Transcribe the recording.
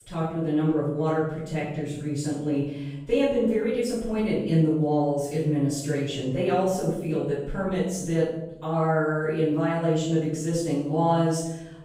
talked with a number of water protectors recently. They have been very disappointed in the Walls administration. They also feel that permits that are in violation of existing laws.